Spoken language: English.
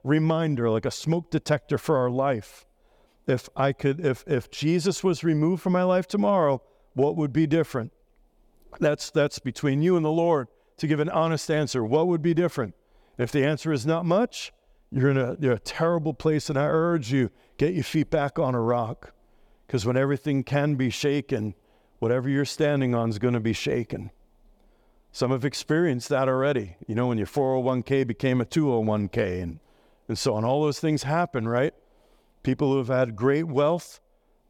reminder like a smoke detector for our life if i could if, if jesus was removed from my life tomorrow what would be different that's that's between you and the lord to give an honest answer what would be different if the answer is not much you're in a, you're a terrible place and i urge you get your feet back on a rock because when everything can be shaken whatever you're standing on is going to be shaken some have experienced that already you know when your 401k became a 201k and, and so on all those things happen right people who have had great wealth